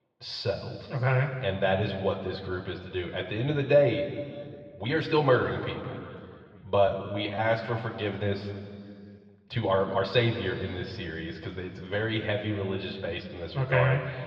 settled. okay. And that is what this group is to do. At the end of the day, we are still murdering people, but we ask for forgiveness to our our savior in this series because it's very heavy religious based in this regard. Okay.